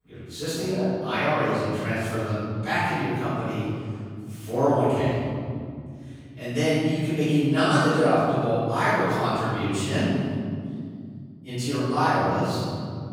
your existing okay. IRAs and transfer them back into your company 401k. And then you can make a non-deductible IRA contribution into your IRAs.